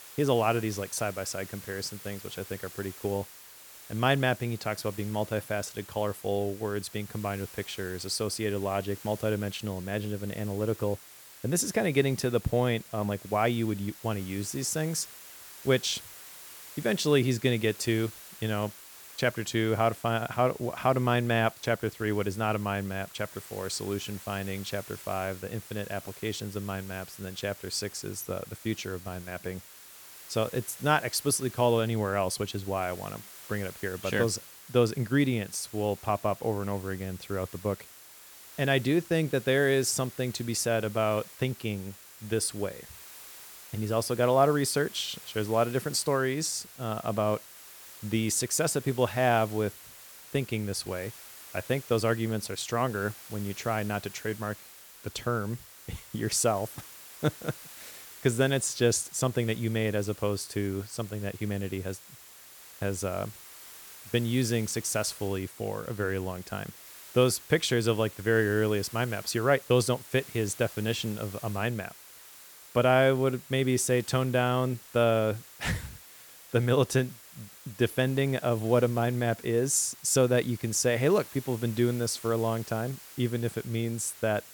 He has a lot of these like side-by-side comparison things which I think are pretty cool. And mind mapping he talks about being multifaceted, colorful, words being combined with pictures, associated logic, multidimensional, imaginative and analytical. And this is kind of getting to the point on like why you would u- want to use these things which eventually he's going to get to. You know, Chapter Two: How to find how to, how to mind map. Chapter Three: What is not a mind map. Chapter Four: Solution finding. Chapter Five: The infinite applications of mind maps, and then Chapter Six is the the future of mind mapping. So it's not explicitly called anywhere else, which is why I want to bring it up here. But sure. those those ingredients will pop up over and over again throughout the book. And I do think that there is something to be said about thinking this way. And he's also got a lot of research. shares a lot of different stories uh, about the success that people have with thinking this way i think those arguments are stronger when you try not to trademark the term yourself cuz then it's just something that you made as opposed to something that humanity has has uh, been using successfully for a very long time those pictures of like the very earliest mind maps you're right those don't fit his definition of a mind map but i would maybe say tone down the the militant defending of what a mind map is so that you can say hey look people have been doing this for a long time even if it means that